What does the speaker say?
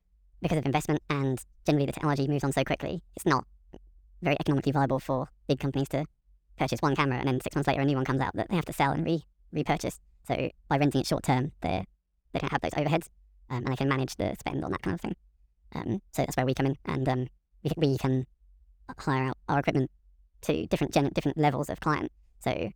Because of investment, and generally the technology moves on so quickly, it's not very economically viable for big companies to purchase one camera and then six months later a new one comes out that they have to sell and re repurchase. So by renting it short term, they're they don't have those overheads um, and they can manage the spend on that kind of thing. Um, so that's where we come in and um, we, we can hire out our equipment to different gen, different levels of client. So